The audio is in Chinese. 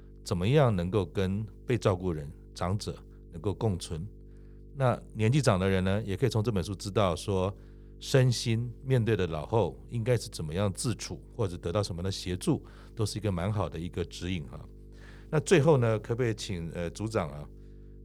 怎么样能够跟被照顾人、长者能够共存？那年纪长的人呢，也可以从这本书知道说，身心面对的老后应该是怎么样自处，或者得到什么的协助，都是一个蛮好的一个指引哈。那最后呢，可不可以请呃组长啊